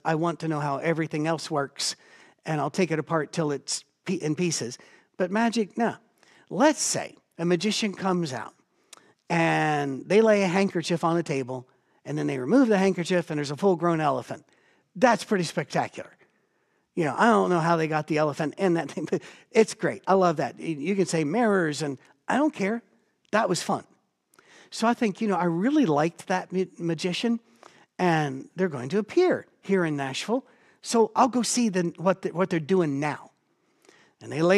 I want to know how everything else works and I'll take it apart till it's in pieces. But magic, no. Let's say a magician comes out. And they lay a handkerchief on a table, and then they remove the handkerchief, and there's a full grown elephant. That's pretty spectacular. You know, I don't know how they got the elephant in that thing, but it's great. I love that. You can say mirrors, and I don't care. That was fun. So I think, you know, I really liked that magician, and they're going to appear here in Nashville. So I'll go see the, what, the, what they're doing now. And they